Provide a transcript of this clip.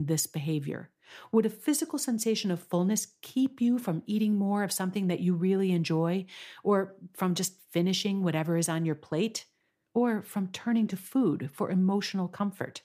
this behavior? Would a physical sensation of fullness keep you from eating more of something that you really enjoy or from just finishing whatever is on your plate or from turning to food for emotional comfort?